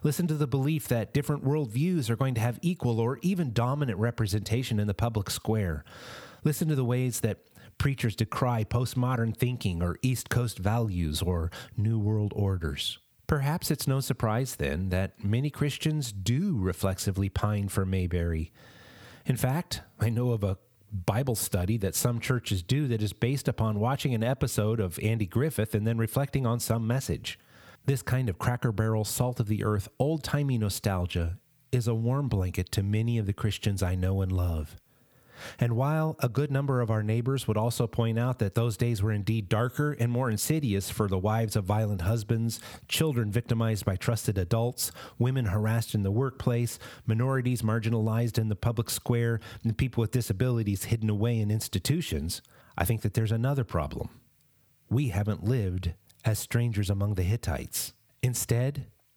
Listen to the belief that different world views are going to have equal or even dominant representation in the public square. Listen to the ways that preachers decry postmodern thinking or East Coast values or new world orders. Perhaps it's no surprise, then, that many Christians do reflexively pine for Mayberry. In fact, I know of a Bible study that some churches do that is based upon watching an episode of Andy Griffith and then reflecting on some message. This kind of cracker barrel salt of the earth old timey nostalgia is a warm blanket to many of the Christians I know and love. And while a good number of our neighbors would also point out that those days were indeed darker and more insidious for the wives of violent husbands, children victimized by trusted adults, women harassed in the workplace, minorities marginalized in the public square, and people with disabilities hidden away in institutions, I think that there's another problem. We haven't lived as strangers among the Hittites. Instead,